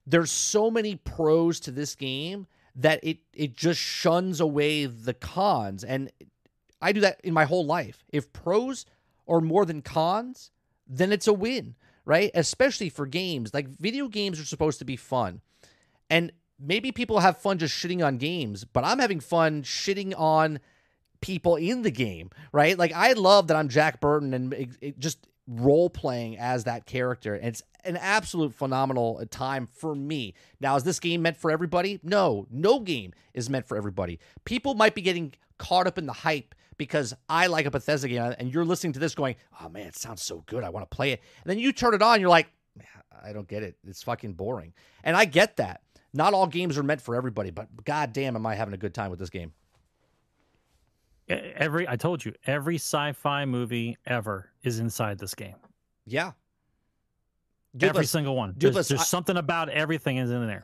there's so many pros to this game that it it just shuns away the cons and I do that in my whole life. If pros are more than cons, then it's a win, right? Especially for games. Like video games are supposed to be fun. And maybe people have fun just shitting on games, but I'm having fun shitting on people in the game, right? Like I love that I'm Jack Burton and it, it just role playing as that character. And it's an absolute phenomenal time for me. Now, is this game meant for everybody? No. No game is meant for everybody. People might be getting caught up in the hype because i like a bethesda game and you're listening to this going oh man it sounds so good i want to play it and then you turn it on and you're like i don't get it it's fucking boring and i get that not all games are meant for everybody but goddamn am i having a good time with this game every i told you every sci-fi movie ever is inside this game yeah every Duplass, single one Duplass, there's, there's I, something about everything is in there